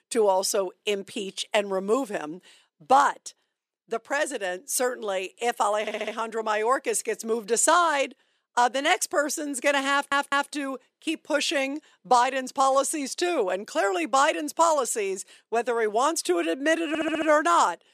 to also impeach and remove him. But the president, certainly, if Alejandro Mayorkas gets moved aside, uh, the next person's going to have to keep pushing Biden's policies too. And clearly, Biden's policies, whether he wants to admit it or not,